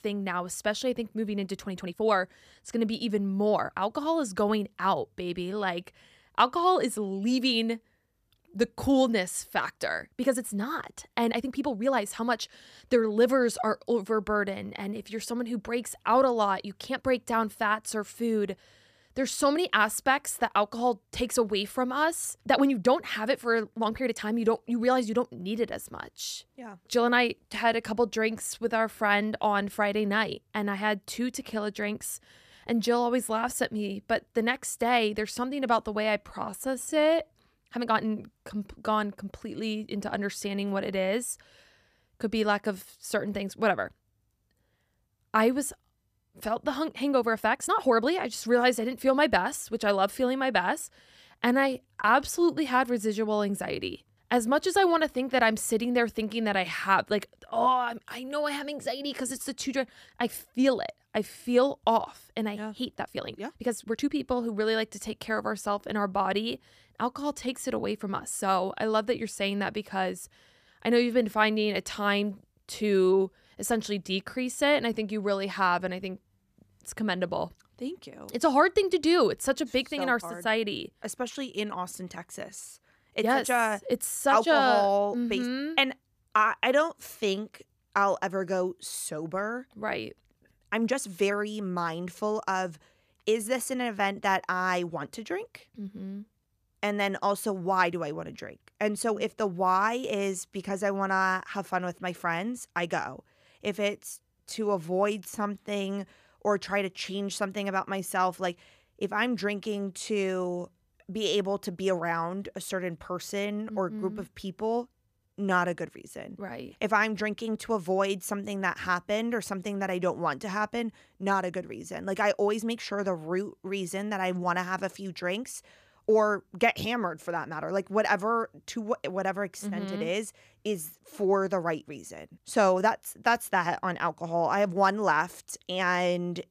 now, especially I think moving into 2024, it's going to be even more. Alcohol is going out, baby. Like, alcohol is leaving the coolness factor because it's not and i think people realize how much their livers are overburdened and if you're someone who breaks out a lot you can't break down fats or food there's so many aspects that alcohol takes away from us that when you don't have it for a long period of time you don't you realize you don't need it as much yeah jill and i had a couple drinks with our friend on friday night and i had two tequila drinks and jill always laughs at me but the next day there's something about the way i process it haven't gotten com- gone completely into understanding what it is. Could be lack of certain things, whatever. I was felt the hung- hangover effects, not horribly. I just realized I didn't feel my best, which I love feeling my best. And I absolutely had residual anxiety as much as I want to think that I'm sitting there thinking that I have like, oh, I'm, I know I have anxiety because it's the two. I feel it. I feel off and I yeah. hate that feeling. Yeah. Because we're two people who really like to take care of ourselves and our body. Alcohol takes it away from us. So I love that you're saying that because I know you've been finding a time to essentially decrease it. And I think you really have. And I think it's commendable. Thank you. It's a hard thing to do, it's such a big so thing in our hard. society, especially in Austin, Texas. It's yes, such a, it's such a, mm-hmm. based, and I, I don't think I'll ever go sober. Right. I'm just very mindful of is this an event that I want to drink? Mm-hmm. And then also, why do I want to drink? And so, if the why is because I want to have fun with my friends, I go. If it's to avoid something or try to change something about myself, like if I'm drinking to be able to be around a certain person mm-hmm. or a group of people not a good reason. Right. If I'm drinking to avoid something that happened or something that I don't want to happen, not a good reason. Like I always make sure the root reason that I want to have a few drinks or get hammered for that matter, like whatever to wh- whatever extent mm-hmm. it is is for the right reason. So that's that's that on alcohol. I have one left and